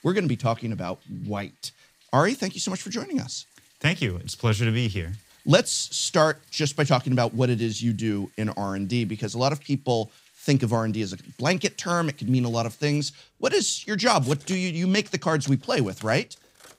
we're going to be talking about white. Ari, thank you so much for joining us. Thank you. It's a pleasure to be here. Let's start just by talking about what it is you do in R&D because a lot of people think of R&D as a blanket term. It could mean a lot of things. What is your job? What do you you make the cards we play with, right?